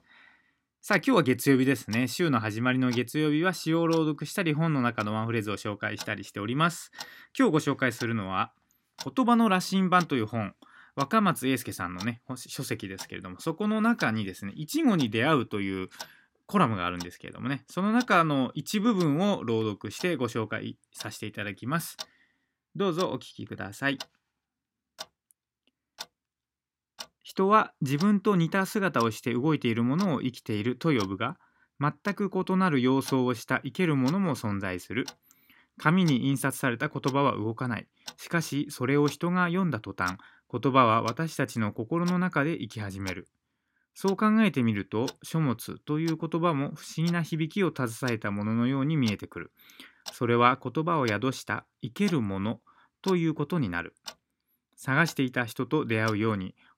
さあ今日は月曜日ですね。週の始まりの月曜日は詩を朗読したり本の中のワンフレーズを紹介したりしております。今日ご紹介するのは言葉の羅針版という本、若松英介さんのね書籍ですけれども、そこの中にですね、一語に出会うというコラムがあるんですけれどもね、その中の一部分を朗読してご紹介させていただきます。どうぞお聞きください。人は自分と似た姿をして動いているものを生きていると呼ぶが、全く異なる様相をした生けるものも存在する。紙に印刷された言葉は動かない。しかし、それを人が読んだ途端、言葉は私たちの心の中で生き始める。そう考えてみると、書物という言葉も不思議な響きを携えたもののように見えてくる。それは言葉を宿した生けるものということになる。探していた人と出会うように、